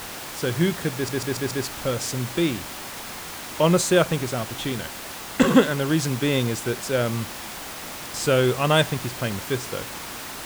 So who could this person be? Honestly, I think it's Al Pacino. and the reason being is that... Um, so, and I think he's playing Mephisto. Uh,